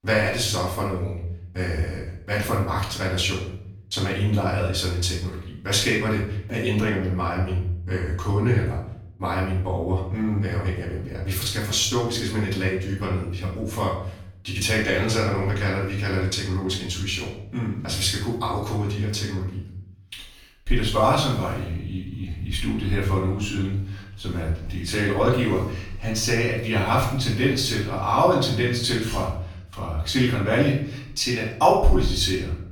hvad er det så for nogle, øh, hvad er det for en magtrelation, som er indlejret i sådan en teknologi? Hvad skaber det af ændringer mellem mig og min øh, kunde, eller mig og min borger, mm. øh, afhængig af hvem vi er? Vi skal forstå, vi skal simpelthen et lag dybere ned. Vi har brug for digital dannelse, er der nogen, der kalder det. Vi kalder det teknologisk intuition. Mm. Altså, vi skal kunne afkode de her teknologier. Peter Svare, som var i, i, i, studiet her for en uge siden, som er den digitale rådgiver, han sagde, at vi har haft en tendens til, og arvet en tendens til fra, fra Silicon Valley, til at afpolitisere